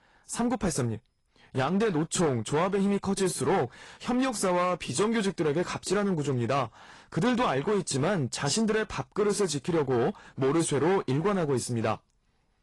3983님, 양대 노총 조합의 힘이 커질수록 협력사와 비정규직들에게 갑질하는 구조입니다. 그들도 알고 있지만 자신들의 밥그릇을 지키려고 모를 쇠로 일관하고 있습니다.